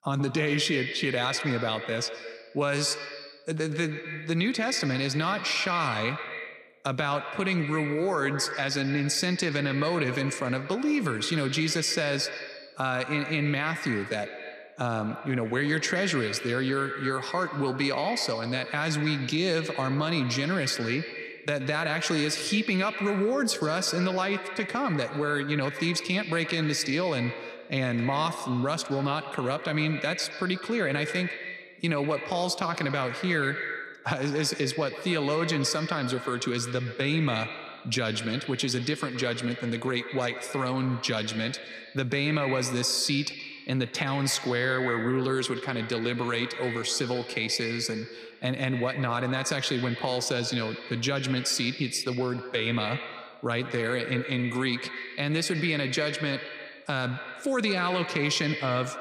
on the day she had she had asked me about this was the, the the new testament is not shy about putting rewards as an incentive and a motive in front of believers you know jesus says uh in in matthew that um you know where your treasure is there your your heart will be also and that as we give our money generously that that actually is heaping up rewards for us in the life to come that where you know thieves can't break in to steal and and moth and rust will not corrupt i mean that's pretty clear and i think you know what Paul's talking about here is, is is what theologians sometimes refer to as the bema judgment, which is a different judgment than the great white throne judgment. The bema was this seat in the town square where rulers would kind of deliberate over civil cases and and and whatnot. And that's actually when Paul says, you know, the judgment seat. It's the word bema right there in in Greek, and this would be in a judgment. Uh, for the allocation of